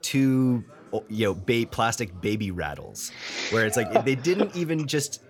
two you know bait plastic baby rattles, where it's like they didn't even just